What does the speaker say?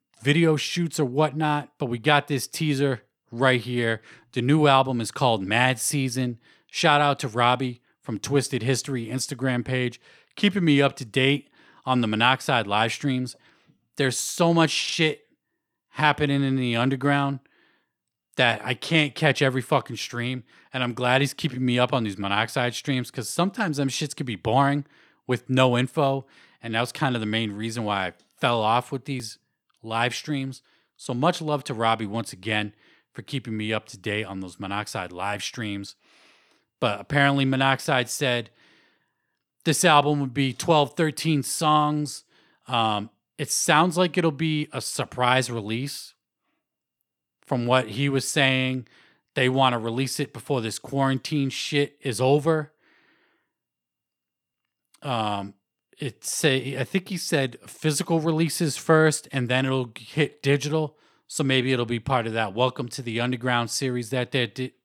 video shoots or whatnot, but we got this teaser right here. The new album is called Mad Season. Shout out to Robbie from Twisted History Instagram page, keeping me up to date on the Monoxide live streams. There's so much shit happening in the underground that I can't catch every fucking stream. And I'm glad he's keeping me up on these Monoxide streams because sometimes them shits can be boring. With no info. And that was kind of the main reason why I fell off with these live streams. So much love to Robbie once again for keeping me up to date on those Monoxide live streams. But apparently, Monoxide said this album would be 12, 13 songs. Um, it sounds like it'll be a surprise release from what he was saying. They want to release it before this quarantine shit is over. Um, it say I think he said physical releases first, and then it'll hit digital. So maybe it'll be part of that Welcome to the Underground series that they're